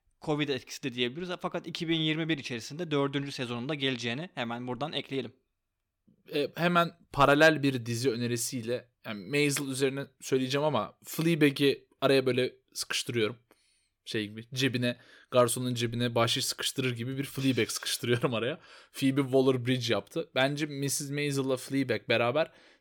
Covid etkisi de diyebiliriz. Fakat 2021 içerisinde 4. sezonunda geleceğini hemen buradan ekleyelim. E, hemen paralel bir dizi önerisiyle yani Maisel üzerine söyleyeceğim ama Fleabag'i araya böyle sıkıştırıyorum. Şey gibi cebine, garsonun cebine başı sıkıştırır gibi bir Fleabag sıkıştırıyorum araya. Phoebe Waller-Bridge yaptı. Bence Mrs. Maisel Fleabag beraber